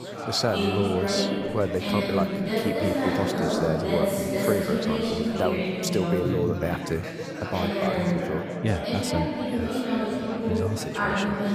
there's certain laws where they can't be like keep people hostage there to work for them for free for example that would still be a law that they have to abide by i would have thought yeah that's an yeah bizarre situation